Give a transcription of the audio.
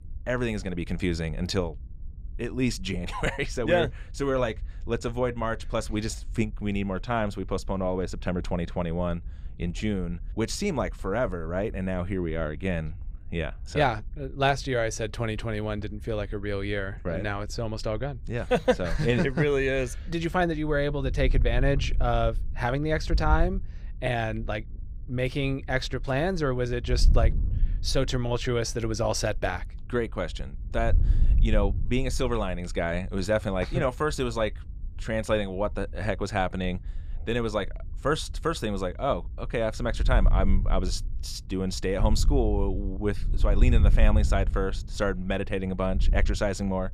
everything is going to be confusing until at least January. So we yeah. so we're like, let's avoid March. Plus, we just think we need more time, so we postponed all the way to September twenty twenty one in June, which seemed like forever, right? And now here we are again. Yeah. So. Yeah. Last year I said 2021 didn't feel like a real year. Right. And now it's almost all gone. Yeah. So it, it really is. Did you find that you were able to take advantage of having the extra time and like making extra plans, or was it just like so tumultuous that it was all set back? Great question. That you know, being a silver linings guy, it was definitely like you know, first it was like translating what the heck was happening then it was like first first thing was like oh okay i have some extra time i'm i was doing stay at home school with so i leaned in the family side first started meditating a bunch exercising more